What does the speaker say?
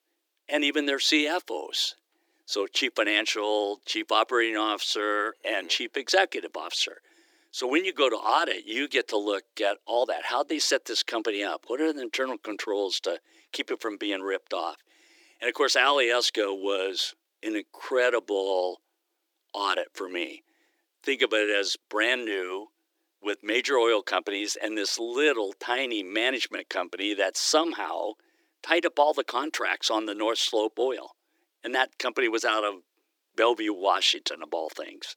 and even their CFOs so chief financial chief operating officer and chief executive officer so when you go to audit you get to look at all that how'd they set this company up what are the internal controls to keep it from being ripped off and of course aliesco was an incredible audit for me think of it as brand new with major oil companies and this little tiny management company that somehow tied up all the contracts on the north slope oil and that company was out of bellevue washington of all things